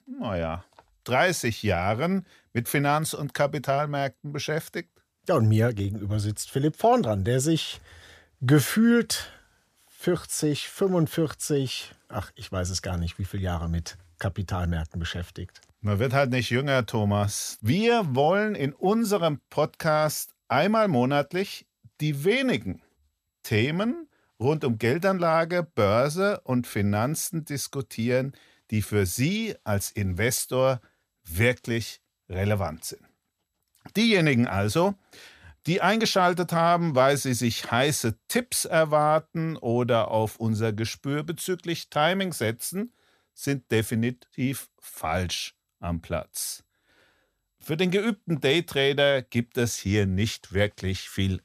naja, 30 Jahren mit Finanz- und Kapitalmärkten beschäftigt. Ja, und mir gegenüber sitzt Philipp Vorn, dran, der sich gefühlt. 40, 45, ach, ich weiß es gar nicht, wie viele Jahre mit Kapitalmärkten beschäftigt. Man wird halt nicht jünger, Thomas. Wir wollen in unserem Podcast einmal monatlich die wenigen Themen rund um Geldanlage, Börse und Finanzen diskutieren, die für Sie als Investor wirklich relevant sind. Diejenigen also, die. Die eingeschaltet haben, weil sie sich heiße Tipps erwarten oder auf unser Gespür bezüglich Timing setzen, sind definitiv falsch am Platz. Für den geübten Daytrader gibt es hier nicht wirklich viel